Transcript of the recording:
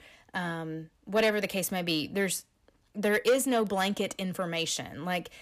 um, whatever the case may be. There's, there is no blanket information like